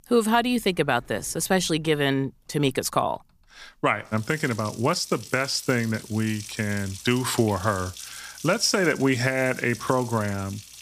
Who? How do you think about this, especially given Tamika's call? Right. I'm thinking about what's the best thing that we can do for her. Let's say that we had a program